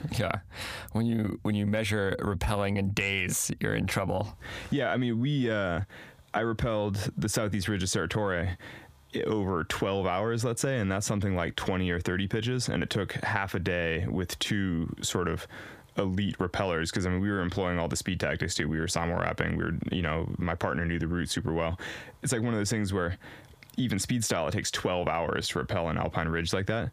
Yeah, when you when you measure repelling in days, you're in trouble. Yeah, I mean we, uh, I repelled the southeast ridge of Cerro Torre over 12 hours let's say and that's something like 20 or 30 pitches and it took half a day with two sort of elite repellers because i mean we were employing all the speed tactics too we were simo wrapping. we were you know my partner knew the route super well it's like one of those things where even speed style it takes 12 hours to repel an alpine ridge like that